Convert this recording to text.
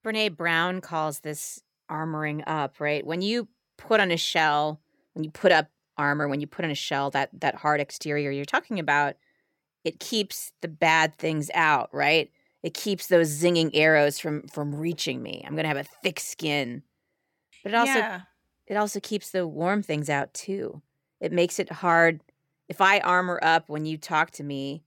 Brene Brown calls this armoring up, right? When you put on a shell, when you put up armor, when you put on a shell that that hard exterior you're talking about, it keeps the bad things out, right? It keeps those zinging arrows from from reaching me. I'm going to have a thick skin. But it also yeah. it also keeps the warm things out too. It makes it hard if I armor up when you talk to me,